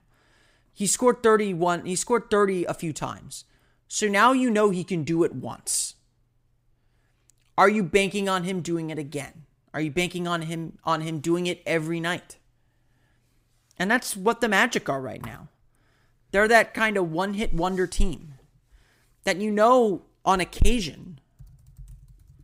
He scored 31, he scored 30 a few times. So now you know he can do it once. Are you banking on him doing it again? Are you banking on him on him doing it every night? And that's what the magic are right now. They're that kind of one-hit wonder team that you know on occasion